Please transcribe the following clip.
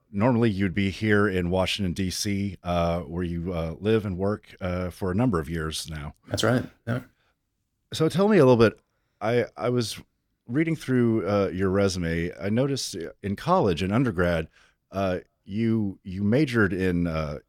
normally you'd be here in Washington, D.C., uh, where you uh, live and work uh, for a number of years now. That's right. Yeah. So tell me a little bit. I I was reading through uh, your resume. I noticed in college, and undergrad, uh, you you majored in